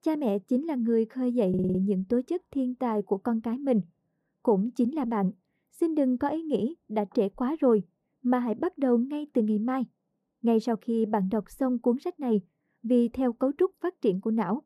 cha mẹ chính là người khơi dậy những tố chất thiên tài của con cái mình, cũng chính là bạn, xin đừng có ý nghĩ đã trẻ quá rồi mà hãy bắt đầu ngay từ ngày mai ngay sau khi bạn đọc xong cuốn sách này vì theo cấu trúc phát triển của não